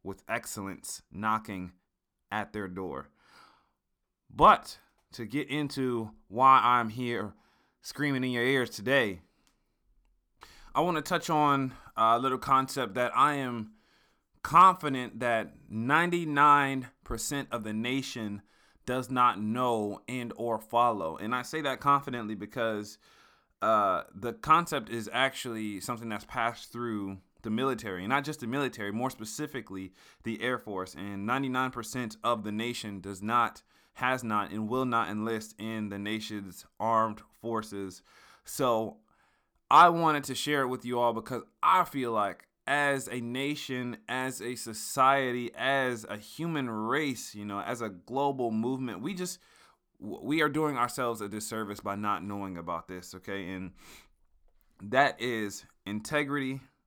with excellence knocking at their door. But to get into why I'm here screaming in your ears today i want to touch on a little concept that i am confident that 99% of the nation does not know and or follow and i say that confidently because uh, the concept is actually something that's passed through the military and not just the military more specifically the air force and 99% of the nation does not has not and will not enlist in the nation's armed forces so I wanted to share it with you all because I feel like as a nation, as a society, as a human race, you know, as a global movement, we just we are doing ourselves a disservice by not knowing about this, okay? And that is integrity,